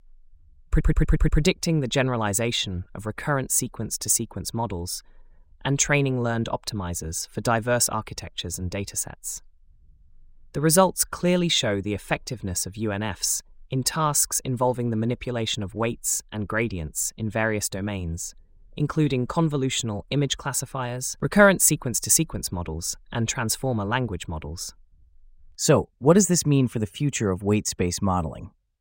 predicting the generalization of recurrent sequence-to-sequence models and training learned optimizers for diverse architectures and datasets the results clearly show the effectiveness of unf's in tasks involving the manipulation of weights and gradients in various domains Including convolutional image classifiers, recurrent sequence to sequence models, and transformer language models. So, what does this mean for the future of weight space modeling?